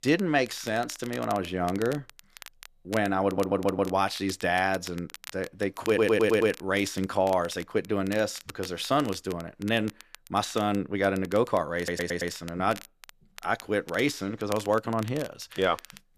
didn't make sense to me when I was younger when I would watch these dads and they quit racing cars. They quit doing this because their son was doing it. And then my son, we got into go kart racing and I, i quit racing because i was working on his yeah